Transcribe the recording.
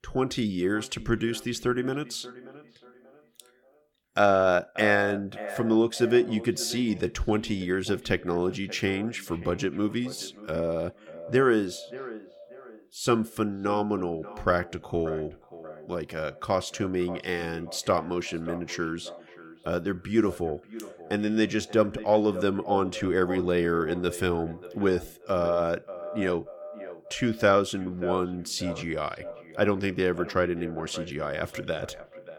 20 years to produce these 30 minutes uh, and from the looks of it you could see the 20 years of technology change for budget movies uh, there is some phenomenal practical like uh, costuming and stop motion miniatures uh, they're beautiful and then they just dumped all of them onto every layer in the film with uh, you know 2001 cgi i don't think they ever tried any more cgi after that